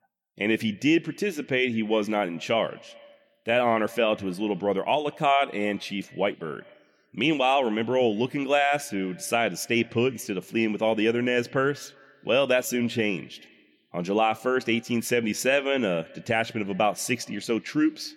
And if he did participate, he was not in charge. That honor fell to his little brother Alicott and Chief Whitebird. Meanwhile, remember old Looking Glass who decided to stay put instead of fleeing with all the other Nez Perce? Well, that soon changed. On July 1st, 1877, a detachment of about sixty or so troops,